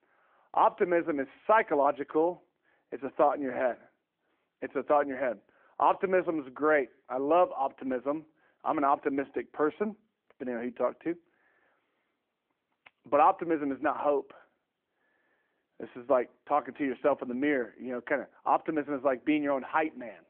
Optimism is psychological, it's a thought in your head. It's a thought in your head. Optimism is great. I love optimism i'm an optimistic person depending on who you talk to but optimism is not hope this is like talking to yourself in the mirror you know kind of optimism is like being your own hype man